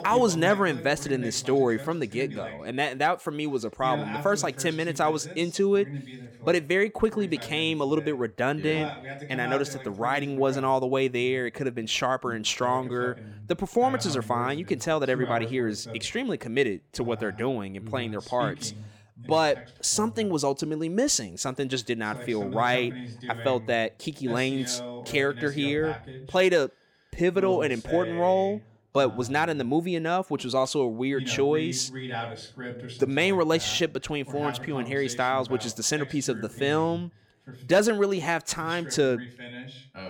I was never invested in this story from the get go. And that, that for me was a problem. The first like 10 minutes I was into it, but it very quickly became a little bit redundant. And I noticed that the writing wasn't all the way there. It could have been sharper and stronger. The performances are fine. You can tell that everybody here is extremely committed to what they're doing and playing mm-hmm. their parts. But something was ultimately missing. Something just did not feel right. I felt that Kiki Lane's character here played a pivotal and important role. But was not in the movie enough, which was also a weird choice. The main relationship between Florence Pugh and Harry Styles, which is the centerpiece of the film, doesn't really have time to